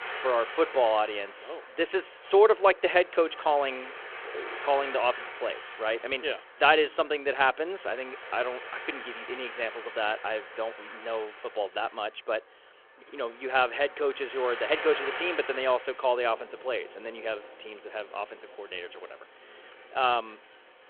for our football audience. Oh. This is sort of like the head coach calling calling the offensive plays, right? I mean, yeah. that is something that happens. I think I don't I couldn't give you any examples of that. I don't know football that much, but you know, you have head coaches who are the head coach of the team, but then they also call the offensive plays. And then you have teams that have offensive coordinators or whatever. Um